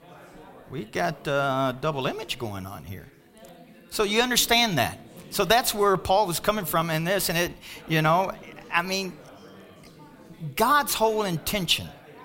we got a double image going on here. So you understand that. So that's where Paul was coming from in this, and it, you know, I mean, God's whole intention.